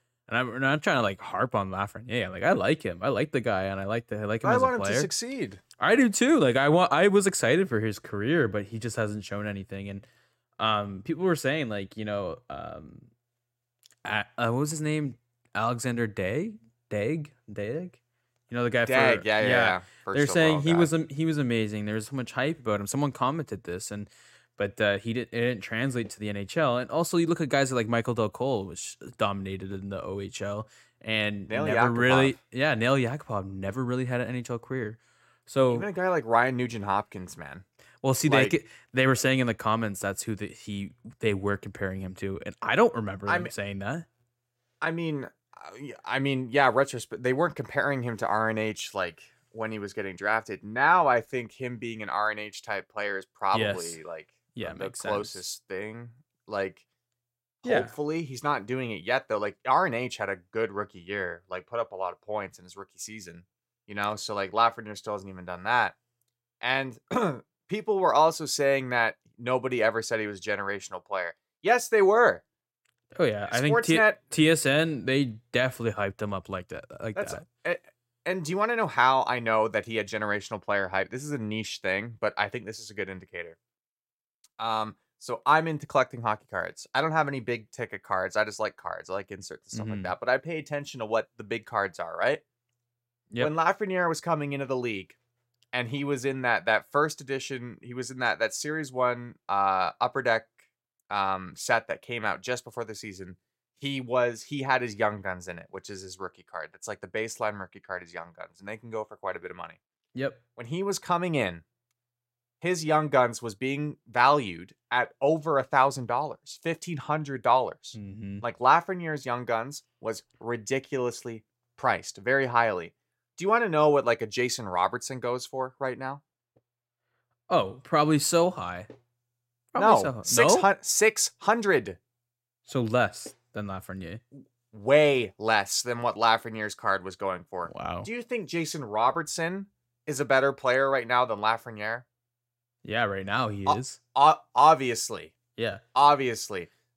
and I'm, and I'm trying to like harp on Lafreniere. Like I like him, I like the guy, and I like the I like. Him I want him to succeed. I do too. Like I want. I was excited for his career, but he just hasn't shown anything, and. Um, people were saying like you know, um, uh, what was his name? Alexander Day, day day, day? You know the guy. Day, for, yeah, yeah. yeah. They're saying so far, he God. was he was amazing. There was so much hype about him. Someone commented this, and but uh, he didn't, it didn't translate to the NHL. And also, you look at guys like Michael Del Cole, which dominated in the OHL, and Nail never Yakupov. really, yeah, Nail Yakupov never really had an NHL career. So, Even a guy like Ryan Nugent Hopkins, man. Well, see, like, they they were saying in the comments that's who that he they were comparing him to, and I don't remember. I them mean, saying that. I mean, I mean, yeah. Retrospect, they weren't comparing him to RnH like when he was getting drafted. Now I think him being an RnH type player is probably yes. like, yeah, like the closest sense. thing. Like, yeah. hopefully he's not doing it yet though. Like RnH had a good rookie year, like put up a lot of points in his rookie season. You know, so like Lafferty still hasn't even done that, and people were also saying that nobody ever said he was a generational player. Yes, they were. Oh yeah, Sportsnet, I think T- TSN they definitely hyped him up like that, like that's that. A, a, and do you want to know how I know that he had generational player hype? This is a niche thing, but I think this is a good indicator. Um, so I'm into collecting hockey cards. I don't have any big ticket cards. I just like cards, I like inserts and stuff mm-hmm. like that. But I pay attention to what the big cards are, right? Yep. When Lafreniere was coming into the league, and he was in that that first edition, he was in that that Series One uh, Upper Deck um, set that came out just before the season. He was he had his Young Guns in it, which is his rookie card. That's like the baseline rookie card is Young Guns, and they can go for quite a bit of money. Yep. When he was coming in, his Young Guns was being valued at over a thousand dollars, fifteen hundred dollars. Mm-hmm. Like Lafreniere's Young Guns was ridiculously priced, very highly. Do you want to know what, like, a Jason Robertson goes for right now? Oh, probably so high. Probably no. So high. 600. no, 600. So less than Lafreniere? Way less than what Lafreniere's card was going for. Wow. Do you think Jason Robertson is a better player right now than Lafreniere? Yeah, right now he o- is. O- obviously. Yeah. Obviously.